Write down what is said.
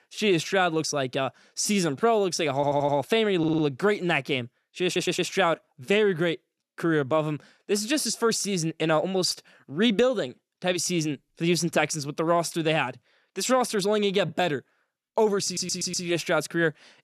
C.J. Stroud looks like a season pro, looks like a Hall of Famer. He looked great in that game. C.J. Stroud, very great career above him. This is just his first season in an almost rebuilding type of season for the Houston Texans with the roster they had. This roster is only going to get better over C.J. Stroud's career.